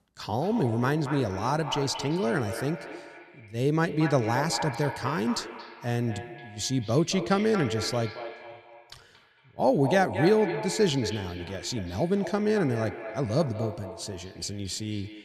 calm. It reminds me a lot of Jace Tingler, and I think they might be the last of their kind and you see bochy come in and just like oh we got real decisions now and you get see melvin come in and they're like i love the bullpen decisions and you see